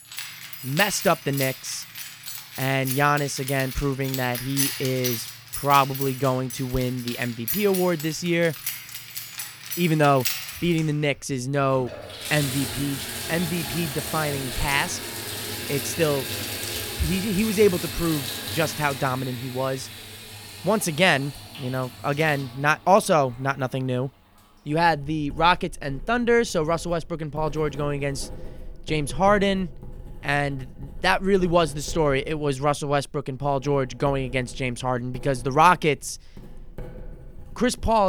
messed up the Knicks. And Giannis, again, proving that he is probably going to win the MVP award this year. Even though beating the Knicks is no MVP MVP defining task, it's still he he was able to prove just how dominant he was. Once again, you know, again not also not nothing new. You had the Rockets and Thunder, so Russell Westbrook and Paul George going against James Harden, and that really was the story. It was Russell Westbrook and Paul George going against James Harden because the Rockets, Chris